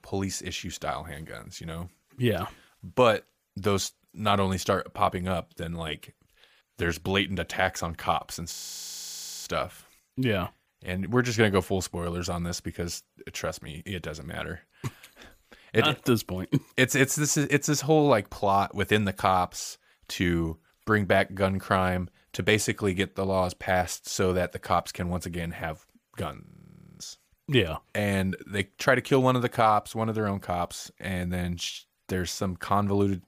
police issue style handguns, you know? Yeah. But those not only start popping up, then, like, there's blatant attacks on cops and stuff. Yeah. And we're just going to go full spoilers on this because trust me, it doesn't matter. it, at this point. it's it's this it's this whole like plot within the cops to bring back gun crime, to basically get the laws passed so that the cops can once again have guns. Yeah. And they try to kill one of the cops, one of their own cops, and then sh- there's some convoluted